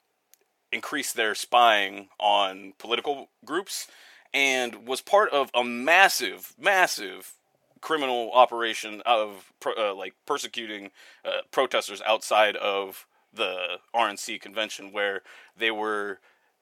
increase their spying on political groups and was part of a massive, massive criminal operation of uh, like persecuting uh, protesters outside of the RNC convention where they were